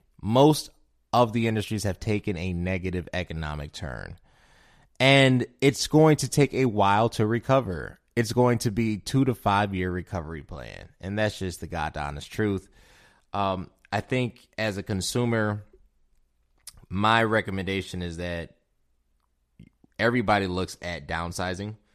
most of the industries have taken a negative economic turn and it's going to take a while to recover it's going to be two to five year recovery plan and that's just the goddamn honest truth um, i think as a consumer my recommendation is that everybody looks at downsizing